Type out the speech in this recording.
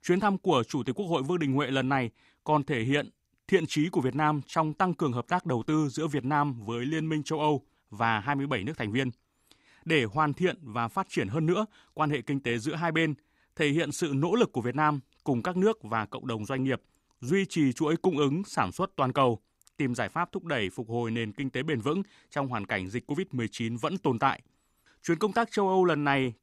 Chuyến thăm của Chủ tịch Quốc hội Vương Đình Huệ lần này còn thể hiện thiện chí của Việt Nam trong tăng cường hợp tác đầu tư giữa Việt Nam với Liên minh châu Âu và 27 nước thành viên để hoàn thiện và phát triển hơn nữa quan hệ kinh tế giữa hai bên, thể hiện sự nỗ lực của Việt Nam cùng các nước và cộng đồng doanh nghiệp duy trì chuỗi cung ứng sản xuất toàn cầu tìm giải pháp thúc đẩy phục hồi nền kinh tế bền vững trong hoàn cảnh dịch COVID-19 vẫn tồn tại. Chuyến công tác châu Âu lần này